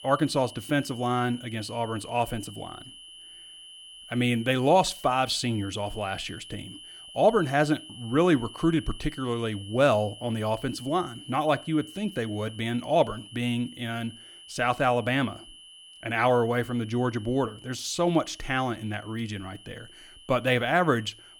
Arkansas's defensive line against Auburn's offensive line, I mean they lost five seniors off last year's team. Auburn hasn't really recruited particularly well on the offensive line. Not like you would think they would being Auburn being in South Alabama, an hour away from the Georgia border. There's so much talent in that region right there, but they have averaged